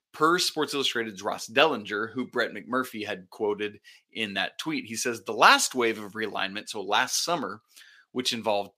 Per Sports Illustrated's Ross Dellinger, who Brett McMurphy had quoted in that tweet, he says, The last wave of realignment, so last summer, which involved